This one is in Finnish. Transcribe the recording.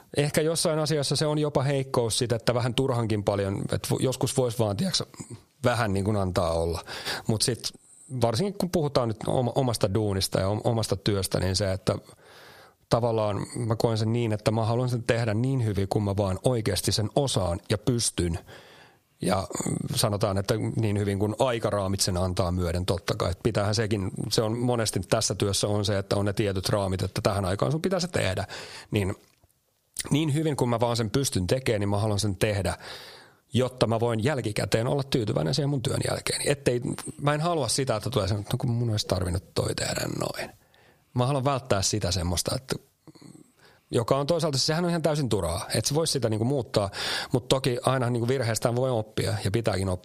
ehkä jossain asiassa se on jopa heikkous siitä, että vähän turhankin paljon, että joskus vois vaan, tietysti, vähän niin kuin antaa olla. Mutta sitten varsinkin kun puhutaan nyt omasta duunista ja omasta työstä, niin se, että tavallaan mä koen sen niin, että mä haluan sen tehdä niin hyvin, kun mä vaan oikeasti sen osaan ja pystyn. Ja sanotaan, että niin hyvin kuin aikaraamit sen antaa myöden totta kai. Pitähän sekin, se on monesti tässä työssä on se, että on ne tietyt raamit, että tähän aikaan sun pitää se tehdä. Niin, niin hyvin kuin mä vaan sen pystyn tekemään, niin mä haluan sen tehdä, jotta mä voin jälkikäteen olla tyytyväinen siihen mun työn jälkeen. Ettei, mä en halua sitä, että tulee sen, että no, mun olisi tarvinnut toi tehdä noin. Mä haluan välttää sitä semmoista, että joka on toisaalta, sehän on ihan täysin turaa, että se voisi sitä niinku muuttaa, mutta toki aina niinku virheestään voi oppia ja pitääkin